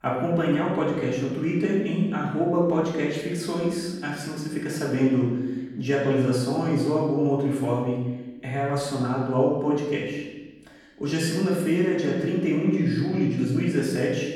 acompanhar o podcast no Twitter em podcastficções, assim você fica sabendo de atualizações ou algum outro informe relacionado ao podcast. Hoje é segunda-feira, dia 31 de julho de 2017.